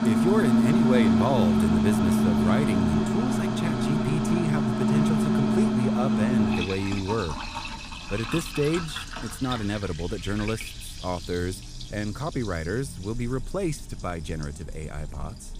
If you're in any way involved in the business of writing, then tools like ChatGPT have the potential to completely upend the way you work. But at this stage, it's not inevitable that journalists, authors, and copywriters will be replaced by generative AI bots.